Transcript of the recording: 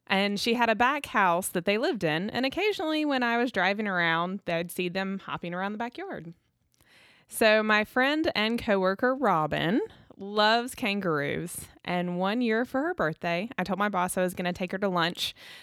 and she had a back house that they lived in and occasionally when i was driving around i'd see them hopping around the backyard so my friend and coworker robin loves kangaroos and one year for her birthday i told my boss i was going to take her to lunch